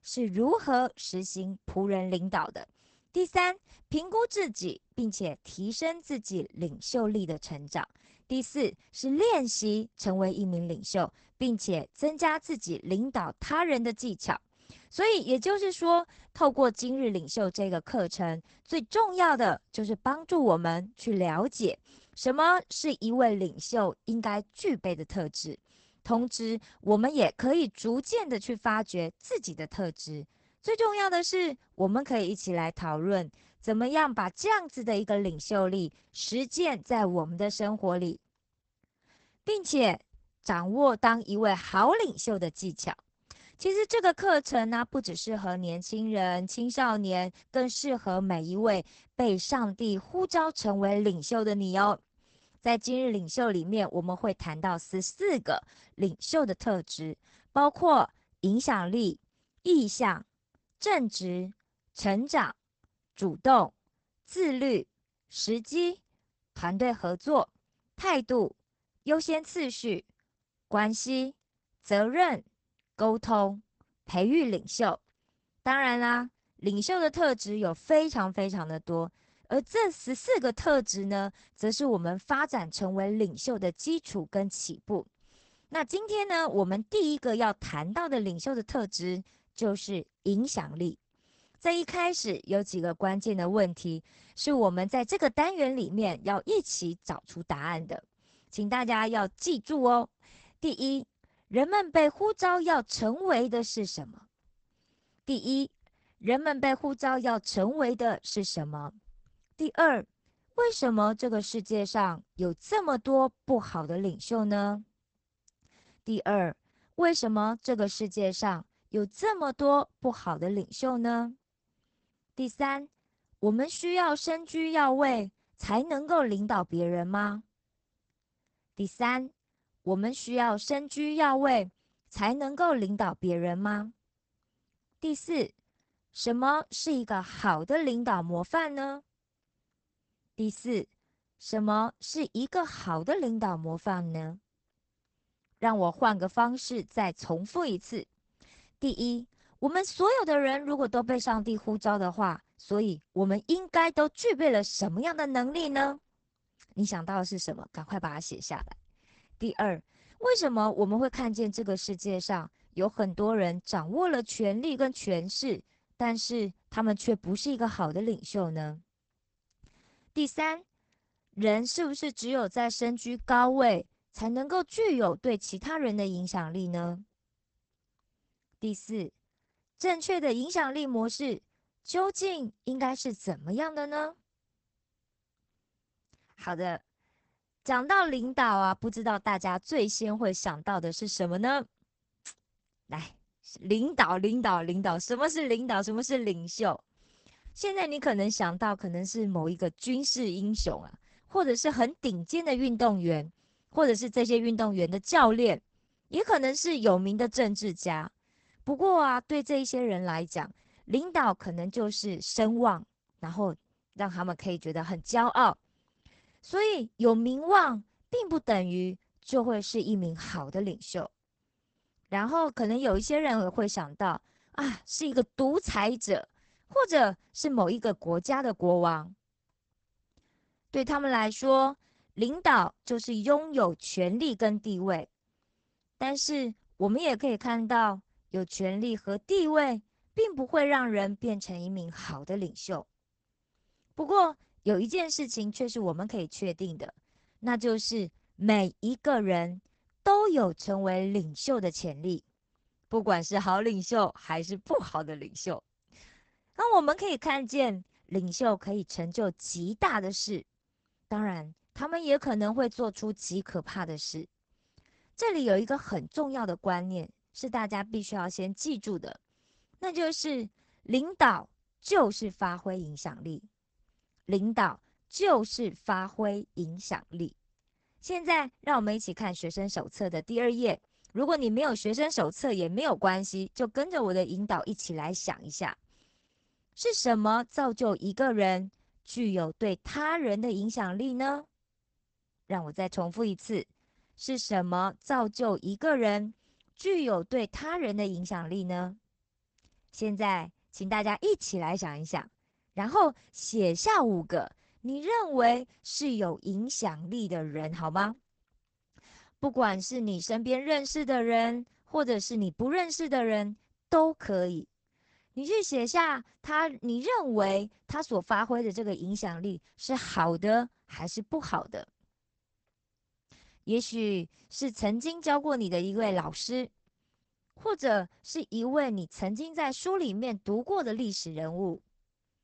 是如何实行仆人领导的。第三，评估自己，并且提升自己领袖力的成长。第四是练习成为一名领袖，并且增加自己领导他人的技巧。所以也就是说，透过今日领袖这个课程，最重要的就是帮助我们去了解什么是一位领袖应该具备的特质。同时，我们也可以逐渐的去发掘自己的特质。最重要的是，我们可以一起来讨论，怎么样把这样子的一个领袖力实践在我们的生活里，并且掌握当一位好领袖的技巧。其实这个课程呢、啊，不只适合年轻人、青少年，更适合每一位被上帝呼召成为领袖的你哦。在今日领袖里面，我们会谈到十四个领袖的特质，包括影响力、意向。正直、成长、主动、自律、时机、团队合作、态度、优先次序、关系、责任、沟通、培育领袖。当然啦，领袖的特质有非常非常的多，而这十四个特质呢，则是我们发展成为领袖的基础跟起步。那今天呢，我们第一个要谈到的领袖的特质。就是影响力，在一开始有几个关键的问题，是我们在这个单元里面要一起找出答案的，请大家要记住哦。第一，人们被呼召要成为的是什么？第一，人们被呼召要成为的是什么？第二，为什么这个世界上有这么多不好的领袖呢？第二，为什么这个世界上？有这么多不好的领袖呢？第三，我们需要身居要位才能够领导别人吗？第三，我们需要身居要位才能够领导别人吗？第四，什么是一个好的领导模范呢？第四，什么是一个好的领导模范呢？让我换个方式再重复一次。第一，我们所有的人如果都被上帝呼召的话，所以我们应该都具备了什么样的能力呢？你想到的是什么？赶快把它写下来。第二，为什么我们会看见这个世界上有很多人掌握了权力跟权势，但是他们却不是一个好的领袖呢？第三，人是不是只有在身居高位才能够具有对其他人的影响力呢？第四，正确的影响力模式究竟应该是怎么样的呢？好的，讲到领导啊，不知道大家最先会想到的是什么呢？来，领导，领导，领导，什么是领导？什么是领袖？现在你可能想到可能是某一个军事英雄啊，或者是很顶尖的运动员，或者是这些运动员的教练，也可能是有名的政治家。不过啊，对这一些人来讲，领导可能就是声望，然后让他们可以觉得很骄傲。所以有名望并不等于就会是一名好的领袖。然后可能有一些人会想到啊，是一个独裁者，或者是某一个国家的国王。对他们来说，领导就是拥有权力跟地位。但是我们也可以看到。有权力和地位，并不会让人变成一名好的领袖。不过，有一件事情却是我们可以确定的，那就是每一个人都有成为领袖的潜力，不管是好领袖还是不好的领袖。那我们可以看见，领袖可以成就极大的事，当然，他们也可能会做出极可怕的事。这里有一个很重要的观念。是大家必须要先记住的，那就是领导就是发挥影响力，领导就是发挥影响力。现在让我们一起看学生手册的第二页。如果你没有学生手册也没有关系，就跟着我的引导一起来想一下，是什么造就一个人具有对他人的影响力呢？让我再重复一次，是什么造就一个人？具有对他人的影响力呢？现在，请大家一起来想一想，然后写下五个你认为是有影响力的人，好吗？不管是你身边认识的人，或者是你不认识的人，都可以。你去写下他，你认为他所发挥的这个影响力是好的还是不好的？也许是曾经教过你的一位老师，或者是一位你曾经在书里面读过的历史人物